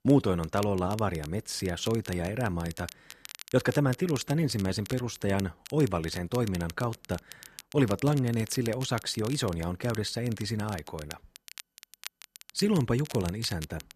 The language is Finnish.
Muutoin on talolla avaria metsiä, soita ja erämaita, jotka tämän tilustan ensimmäisen perustajan oivallisen toiminnan kautta olivat langenneet sille osaksi jo ison ja on käydessä entisinä aikoina. Silloinpa Jukolan isäntä,